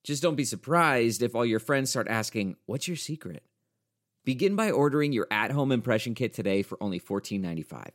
just don't be surprised if all your friends start asking what's your secret begin by ordering your at-home impression kit today for only